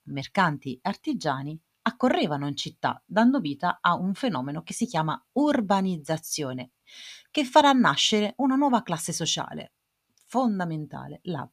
mercanti e artigiani accorrevano in città dando vita a un fenomeno che si chiama urbanizzazione, che farà nascere una nuova classe sociale fondamentale, la